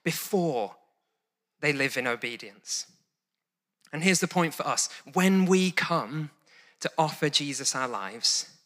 before they live in obedience. And here's the point for us when we come to offer Jesus our lives,